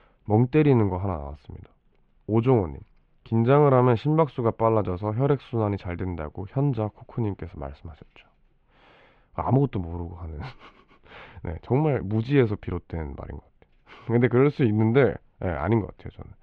멍 때리는 거 하나 나왔습니다. 오종호님, 긴장을 하면 심박수가 빨라져서 혈액순환이 잘 된다고 현자 코코님께서 말씀하셨죠. 아무것도 모르고 하는. 네, 정말 무지에서 비롯된 말인 것 같아요. 근데 그럴 수 있는데, 네 아닌 것 같아요 저는